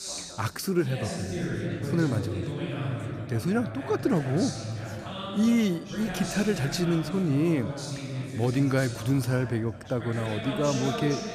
악수를 해봤거든요 손을 만져봤는데 내 손이랑 똑같더라고 이이 이 기타를 잘 치는 손이 뭐 어딘가에 굳은 살 배겼다거나 어디가 뭐 이렇게,